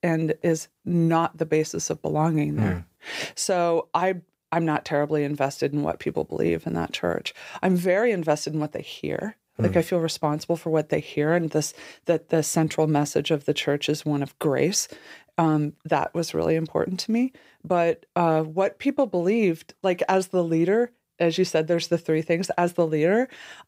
and is not the basis of belonging there. Mm. So I i'm not terribly invested in what people believe in that church i'm very invested in what they hear mm-hmm. like i feel responsible for what they hear and this that the central message of the church is one of grace um, that was really important to me but uh, what people believed like as the leader as you said there's the three things as the leader